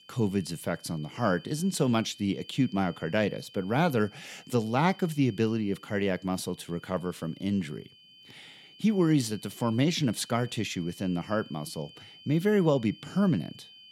COVID's effects on the heart isn't so much the acute myocarditis, but rather the lack of the ability of cardiac muscle to recover from injury. He worries that the formation of scar tissue within the heart muscle may very well be permanent.